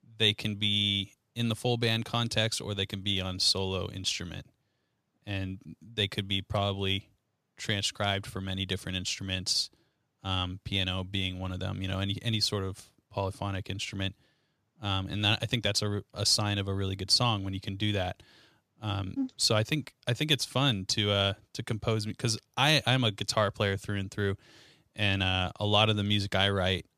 they can be in the full band context or they can be on solo instrument, and they could be probably transcribed for many different instruments um piano being one of them you know any any sort of polyphonic instrument um, and that i think that's a, a sign of a really good song when you can do that um so i think i think it's fun to uh to compose because i i'm a guitar player through and through and uh a lot of the music i write